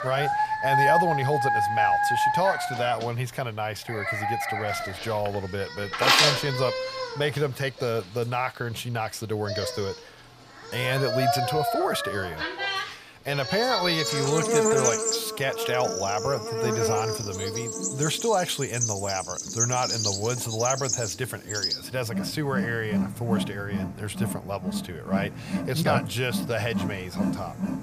right and the other one he holds it in his mouth so she talks to that one he's kind of nice to her because he gets to rest his jaw a little bit but that's the one she ends up making him take the, the knocker and she knocks the door and goes through it and it leads into a forest area and apparently, if you looked at their like sketched out labyrinth that they designed for the movie, they're still actually in the labyrinth. They're not in the woods. The labyrinth has different areas. It has like a sewer area and a forest area, and there's different levels to it, right? It's no. not just the hedge maze on top.